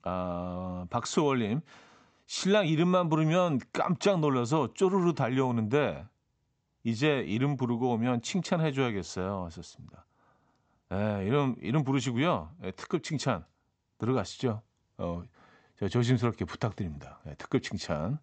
아, 박수원님 신랑 이름만 부르면 깜짝 놀라서 쪼르르 달려오는데. 이제 이름 부르고 오면 칭찬해줘야겠어요. 하셨습니다. 예, 네, 이름, 이름 부르시고요. 예, 네, 특급 칭찬. 들어가시죠. 어, 저 조심스럽게 부탁드립니다. 예, 네, 특급 칭찬.